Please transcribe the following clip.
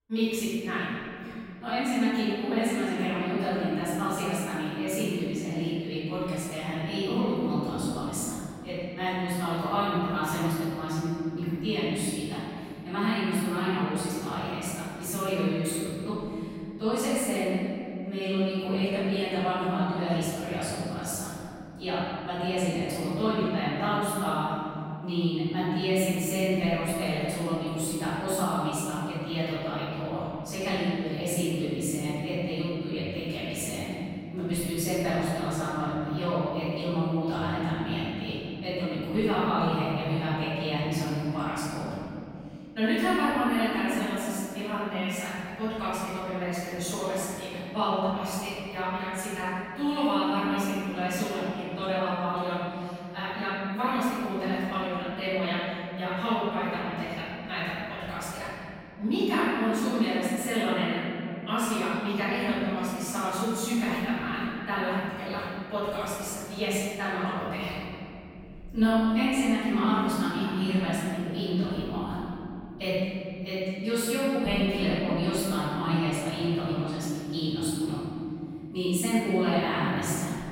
miksi näin? No ensinnäkin, kun ensimmäisen kerran me juteltiin tästä asiasta, niin esiintymiseen liittyviä podcasteja ei ollut montaa Suomessa että mä en muista, oliko ainuttakaan semmoista, että mä olisin niin tiennyt siitä. Ja mä innostun aina uusista aiheista, niin se oli jo yksi juttu. Toisekseen meillä on niin ehkä pientä vanhaa työhistoriaa sun kanssa. Ja mä tiesin, että sulla on toimittajan taustaa, niin mä tiesin sen perusteella, että sulla on niin sitä osaamista ja tietotaitoa sekä liittyen esiintymiseen että juttujen tekemiseen. Ja mä pystyin sen perusteella sanoa, että joo, että ilman muuta lähdetään miettimään, että on niin kuin hyvä aihe ja hyvä tekijä, niin se on niin kuin paras kombo. No nythän varmaan eletään sellaisessa tilanteessa, että podcastit on yleistynyt Suomessakin valtavasti. Ja, ja sitä tulvaa varmasti tulee sullekin todella paljon. Äh, ja varmasti kuuntelet paljon demoja ja halukkaita on tehdä näitä podcasteja. Mikä on sun mielestä sellainen asia, mikä ehdottomasti saa sut sykähtämään tällä hetkellä podcastissa? Että jes, tämän mä haluan tehdä. No ensinnäkin mä arvostan ihan hirveästi niin kuin intohimoa, et, et jos joku henkilö on jostain aiheesta intohimoisesti kiinnostunut, niin sen kuulee äänessä.